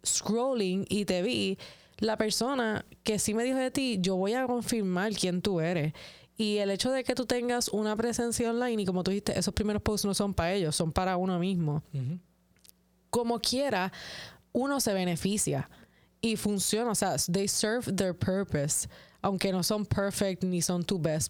scrolling y te vi, la persona que sí me dijo de ti, yo voy a confirmar quién tú eres. Y el hecho de que tú tengas una presencia online y como tú dijiste, esos primeros posts no son para ellos, son para uno mismo. Uh-huh. Como quiera, uno se beneficia y funciona. O sea, they serve their purpose, aunque no son perfect ni son tu best,